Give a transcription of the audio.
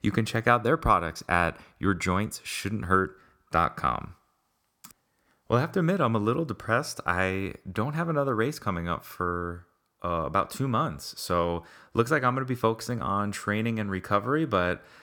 You can check out their products at yourjointsshouldn'thurt.com. not hurt.com. Well, I have to admit, I'm a little depressed. I don't have another race coming up for uh, about two months. So, looks like I'm going to be focusing on training and recovery, but